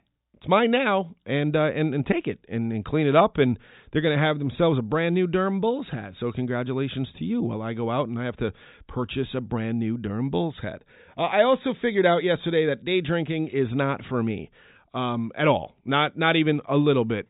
it's mine now, and uh, and and take it, and, and clean it up, and they're going to have themselves a brand new Durham Bulls hat. So congratulations to you. While I go out and I have to purchase a brand new Durham Bulls hat. Uh, I also figured out yesterday that day drinking is not for me um, at all, not not even a little bit.